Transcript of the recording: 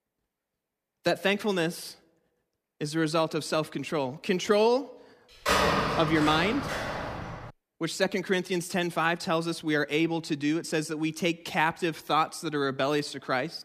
that thankfulness is the result of self-control control of your mind which 2nd corinthians 10.5 tells us we are able to do it says that we take captive thoughts that are rebellious to